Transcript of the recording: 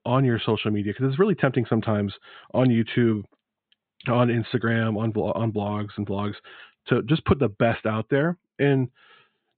on your social media because it's really tempting sometimes on YouTube, on Instagram, on on blogs and vlogs to just put the best out there. And